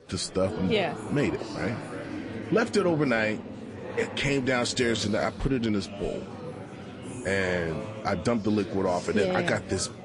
the stuff. And yeah. Made it right. Left it overnight. It came downstairs and I put it in this bowl, and I dumped the liquid off of yeah, it. Yeah. I got this